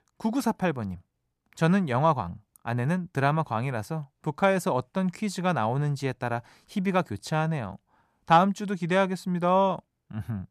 9948번님 저는 영화광 아내는 드라마광이라서 북하에서 어떤 퀴즈가 나오는지에 따라 희비가 교차하네요. 다음 주도 기대하겠습니다.